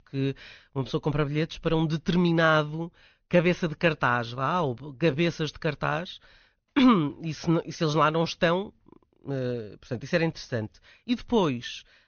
uma pessoa compra bilhetes para um determinado cabeça de cartaz lá, ou cabeças de cartaz, e se, e se eles lá não estão, uh, portanto, isso era interessante. E depois,